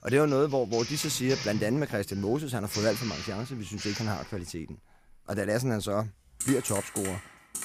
Og det var noget, hvor, hvor de så siger, blandt andet med Christian Moses, han har fået alt for mange chancer, vi synes ikke, han har kvaliteten. Og da Lassen han så bliver topscorer,